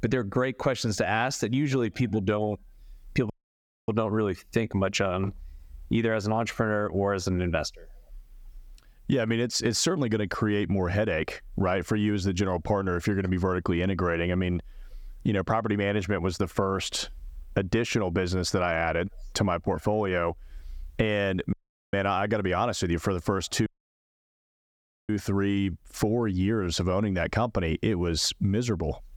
but they're great questions to ask that usually people don't people don't really think much on either as an entrepreneur or as an investor yeah, I mean, it's, it's certainly going to create more headache, right? For you as the general partner, if you're going to be vertically integrating. I mean, you know, property management was the first additional business that I added to my portfolio. And man, I got to be honest with you, for the first two, three, four years of owning that company, it was miserable